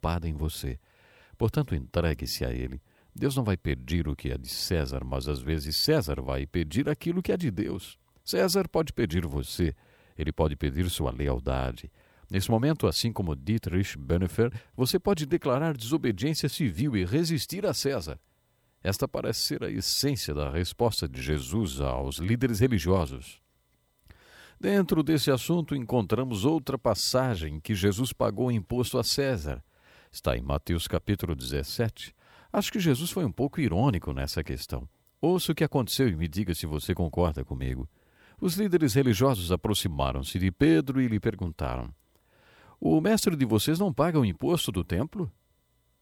em você. Portanto, entregue-se a Ele. Deus não vai pedir o que é de César, mas às vezes César vai pedir aquilo que é de Deus. César pode pedir você, ele pode pedir sua lealdade. Nesse momento, assim como Dietrich Bonhoeffer, você pode declarar desobediência civil e resistir a César. Esta parece ser a essência da resposta de Jesus aos líderes religiosos. Dentro desse assunto encontramos outra passagem em que Jesus pagou imposto a César. Está em Mateus capítulo 17. Acho que Jesus foi um pouco irônico nessa questão. Ouça o que aconteceu e me diga se você concorda comigo. Os líderes religiosos aproximaram-se de Pedro e lhe perguntaram: O mestre de vocês não paga o imposto do templo?